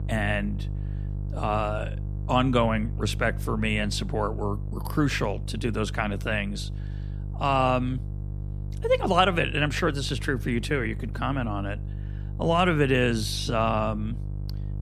and uh, ongoing respect for me and support were, were crucial to do those kind of things um, I think a lot of it and I'm sure this is true for you too you could comment on it a lot of it is um,